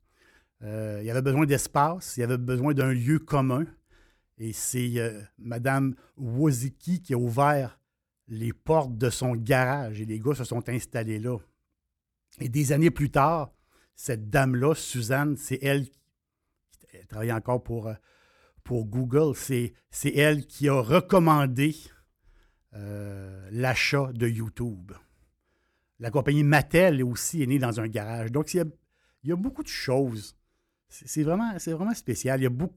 Euh, il y avait besoin d'espace, il y avait besoin d'un lieu commun. Et c'est euh, Madame Wozicki qui a ouvert les portes de son garage et les gars se sont installés là. Et des années plus tard, cette dame-là, Suzanne, c'est elle qui. Elle travaille encore pour, pour Google. C'est, c'est elle qui a recommandé euh, l'achat de YouTube. La compagnie Mattel aussi est aussi née dans un garage. Donc, il y, a, il y a beaucoup de choses. C'est, c'est, vraiment, c'est vraiment spécial. Il y a